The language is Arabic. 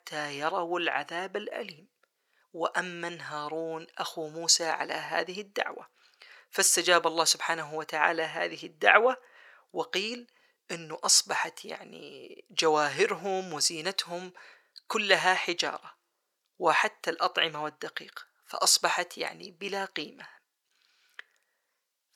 يروا العذاب الاليم وامن هارون اخو موسى على هذه الدعوه فاستجاب الله سبحانه وتعالى هذه الدعوة وقيل انه اصبحت يعني جواهرهم وزينتهم كلها حجارة وحتى الاطعمة والدقيق فاصبحت يعني بلا قيمة.